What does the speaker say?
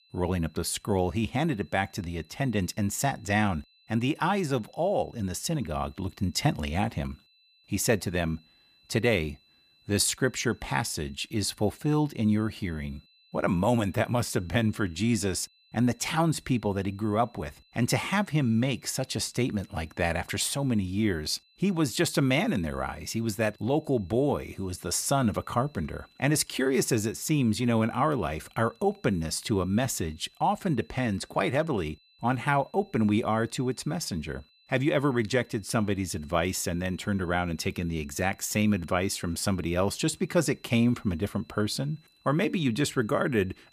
Rolling up the scroll, he handed it back to the attendant and sat down, and the eyes of all in the synagogue looked intently at him. He said to them, Today this Scripture passage is fulfilled in your hearing. What a moment that must have been for Jesus and the townspeople that he grew up with. And to have him make such a statement like that after so many years, he was just a man in their eyes. He was that local boy who was the son of a carpenter. And as curious as it seems, you know, in our life, our openness to a message often depends quite heavily on how open we are to its messenger. Have you ever rejected somebody's advice and then turned around and taken the exact same advice from somebody else just because it came from a different person? Or maybe you disregarded